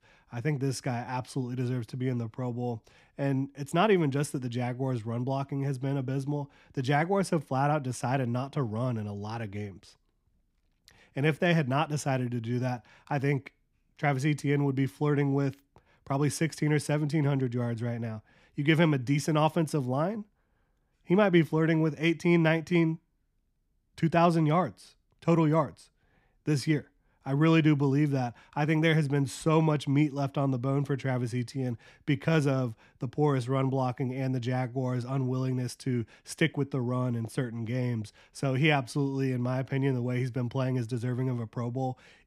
I think this guy absolutely deserves to be in the Pro Bowl. And it's not even just that the Jaguars' run blocking has been abysmal. The Jaguars have flat out decided not to run in a lot of games. And if they had not decided to do that, I think Travis Etienne would be flirting with probably 16 or 1700 yards right now. You give him a decent offensive line he might be flirting with 18 19 2000 yards total yards this year i really do believe that i think there has been so much meat left on the bone for travis etienne because of the porous run blocking and the jaguars unwillingness to stick with the run in certain games so he absolutely in my opinion the way he's been playing is deserving of a pro bowl